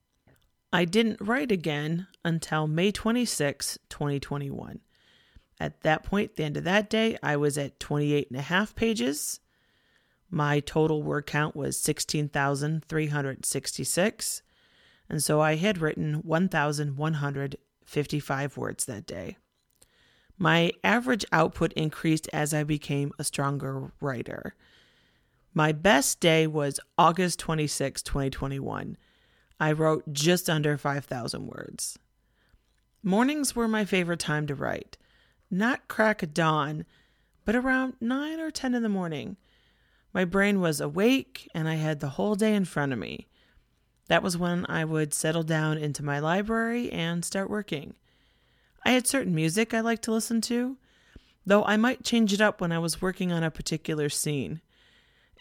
I didn't write again until May 26, 2021. At that point, the end of that day, I was at 28 and a half pages. My total word count was 16,366, and so I had written 1,155 words that day. My average output increased as I became a stronger writer. My best day was August 26, 2021. I wrote just under 5,000 words. Mornings were my favorite time to write. Not crack at dawn, but around 9 or 10 in the morning. My brain was awake and I had the whole day in front of me. That was when I would settle down into my library and start working. I had certain music I liked to listen to, though I might change it up when I was working on a particular scene.